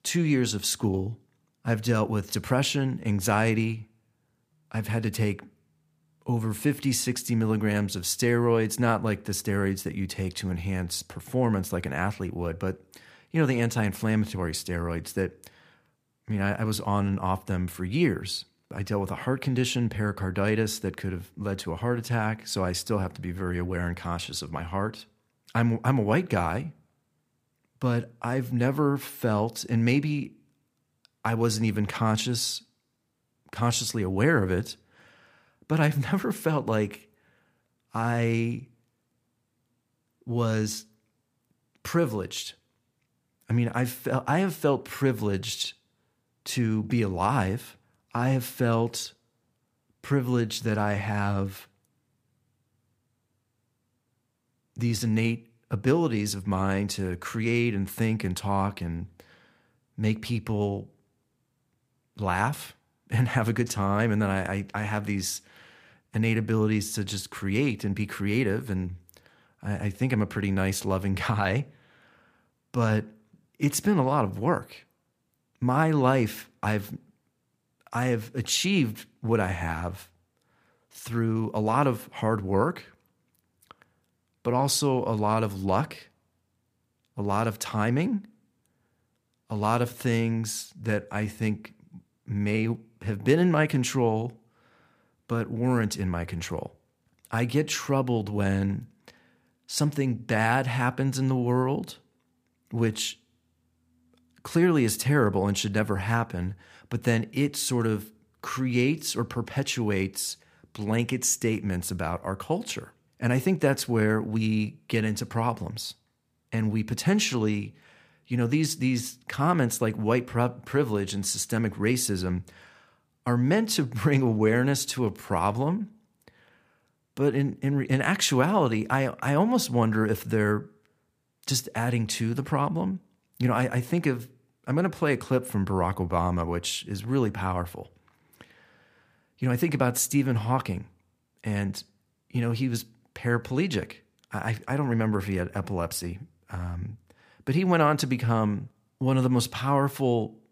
two years of school. I've dealt with depression, anxiety. I've had to take over 50, 60 milligrams of steroids, not like the steroids that you take to enhance performance like an athlete would, but you know, the anti-inflammatory steroids that I mean, I, I was on and off them for years. I dealt with a heart condition, pericarditis that could have led to a heart attack, so I still have to be very aware and conscious of my heart. I'm, I'm a white guy, but I've never felt and maybe I wasn't even conscious, consciously aware of it, but I've never felt like I was privileged. I mean, I've, I have felt privileged to be alive. I have felt privileged that I have these innate abilities of mine to create and think and talk and make people laugh and have a good time. And then I, I, I have these innate abilities to just create and be creative. And I, I think I'm a pretty nice, loving guy. But it's been a lot of work. My life, I've. I have achieved what I have through a lot of hard work, but also a lot of luck, a lot of timing, a lot of things that I think may have been in my control, but weren't in my control. I get troubled when something bad happens in the world, which clearly is terrible and should never happen, but then it sort of creates or perpetuates blanket statements about our culture. And I think that's where we get into problems. And we potentially, you know these these comments like white privilege and systemic racism are meant to bring awareness to a problem. But in, in, in actuality, I, I almost wonder if they're just adding to the problem. You know, I, I think of I'm going to play a clip from Barack Obama, which is really powerful. You know, I think about Stephen Hawking, and you know, he was paraplegic. I I don't remember if he had epilepsy, um, but he went on to become one of the most powerful,